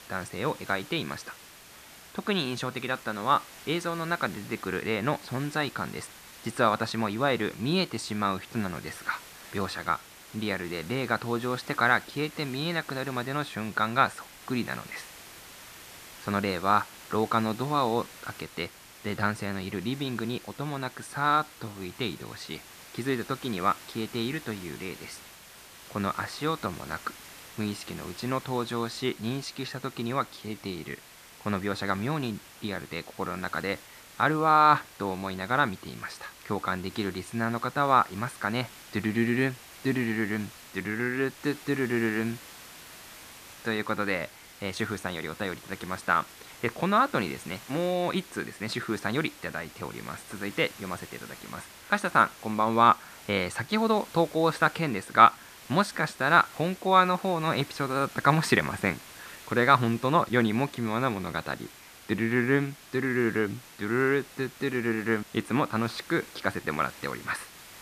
男性を描いていました。特に印象的だったのは映像の中で出てくる例の存在感です。実は私もいわゆる見えてしまう人なのですが、描写がリアルで例が登場してから消えて見えなくなるまでの瞬間がそっくりなのです。その例は廊下のドアを開けて、で、男性のいるリビングに音もなくさーっと吹いて移動し、気づいた時には消えているという例です。この足音もなく、無意識のうちの登場し、認識した時には消えている。この描写が妙にリアルで心の中であるわーと思いながら見ていました。共感できるリスナーの方はいますかねドゥルルルルン、ドゥルルルルン、ドゥルルル,ルン、ドゥルルルルルン。ということで、えー、主婦さんよりお便りいただきました。この後にですね、もう一通ですね、主婦さんよりいただいております。続いて読ませていただきます。かしさん、こんばんは、えー。先ほど投稿した件ですが、もしかしたら、本コアの方のエピソードだったかもしれません。これが本当の世にも奇妙な物語。いつも楽しく聞かせてもらっております